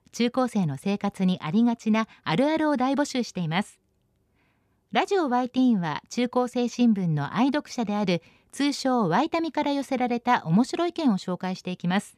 中高生の生活にありがちなあるあるを大募集しています。ラジオ Y ティーンは中高生新聞の愛読者である通称ワイタミから寄せられた面白い意見を紹介していきます